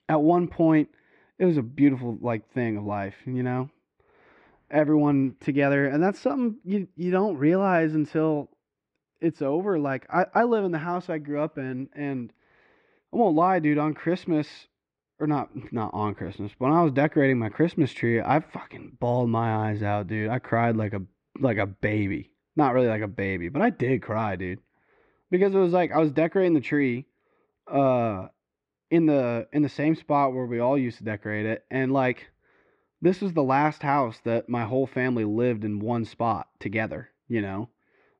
at one point it was a beautiful like thing of life you know everyone together and that's something you, you don't realize until it's over like I, I live in the house i grew up in and i won't lie dude on christmas or not, not on Christmas. But when I was decorating my Christmas tree, I fucking bawled my eyes out, dude. I cried like a like a baby. Not really like a baby, but I did cry, dude. Because it was like I was decorating the tree, uh, in the in the same spot where we all used to decorate it, and like this was the last house that my whole family lived in one spot together, you know.